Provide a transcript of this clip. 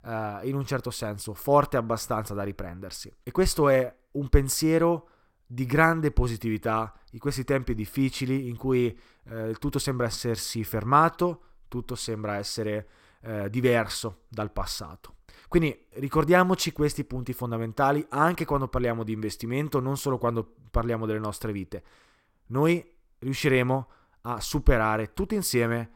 Uh, in un certo senso forte abbastanza da riprendersi e questo è un pensiero di grande positività in questi tempi difficili in cui uh, tutto sembra essersi fermato tutto sembra essere uh, diverso dal passato quindi ricordiamoci questi punti fondamentali anche quando parliamo di investimento non solo quando parliamo delle nostre vite noi riusciremo a superare tutti insieme